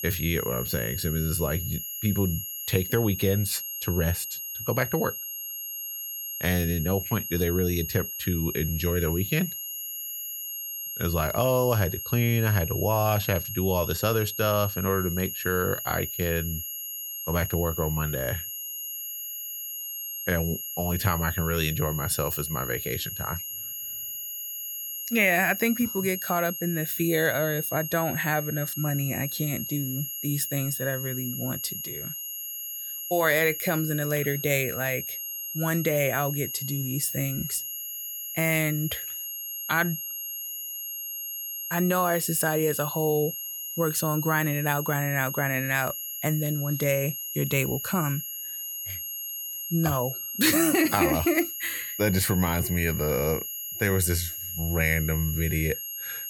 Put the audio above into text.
if you get what i'm saying so it's like people take their weekends to rest to go back to work and at no point do they really attempt to enjoy their weekend it's like oh i had to clean i had to wash i have to do all this other stuff in order to make sure i can Go back to work on Monday. And only time I can really enjoy myself is my vacation time. Yeah, I think people get caught up in the fear, or if I don't have enough money, I can't do these things that I really want to do. Or it comes in a later date, like one day I'll get to do these things. And I I know our society as a whole works on grinding it out, grinding it out, grinding it out and then one day your day will come no uh, that just reminds me of the there was this random video uh,